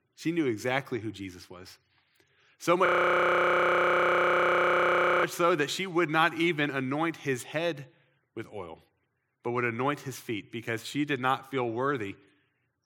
she knew exactly who jesus was so much so that she would not even anoint his head with oil but would anoint his feet because she did not feel worthy